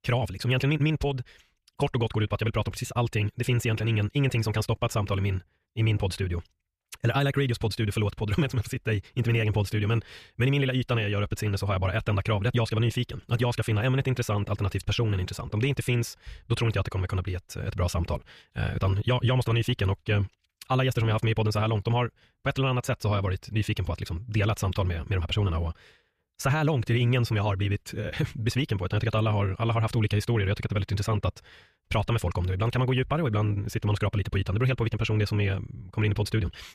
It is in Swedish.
krav liksom. Egentligen min, min podd kort och gott går ut på att jag vill prata om precis allting. Det finns egentligen ingen, ingenting som kan stoppa ett samtal i min, i min poddstudio. Eller I Like Radios poddstudio, förlåt poddrummet som jag får sitta i, inte min egen poddstudio. Men, men i min lilla yta när jag gör öppet sinne så har jag bara ett enda krav, det är att jag ska vara nyfiken. Att jag ska finna ämnet intressant, alternativt personen intressant. Om det inte finns, då tror inte jag att det kommer kunna bli ett, ett bra samtal. Utan jag, jag måste vara nyfiken och alla gäster som jag har haft med i podden så här långt, de har på ett eller annat sätt så har jag varit nyfiken på att liksom dela ett samtal med, med de här personerna och så här långt är det ingen som jag har blivit eh, besviken på utan jag tycker att alla har, alla har haft olika historier och jag tycker att det är väldigt intressant att prata med folk om det, ibland kan man gå djupare och ibland sitter man och skrapar lite på ytan, det beror helt på vilken person det är som är, kommer in i poddstudion